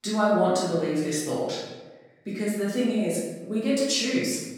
Do I want to believe this thought? Because the thing is, we get to choose.